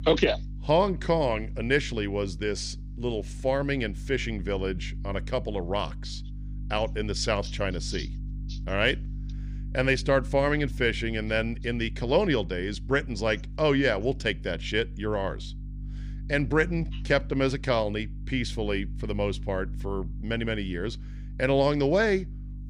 Okay. Hong Kong initially was this little farming and fishing village on a couple of rocks. Out in the South China Sea. All right. And they start farming and fishing. And then in the colonial days, Britain's like, oh, yeah, we'll take that shit. You're ours. And Britain kept them as a colony peacefully for the most part for many, many years. And along the way,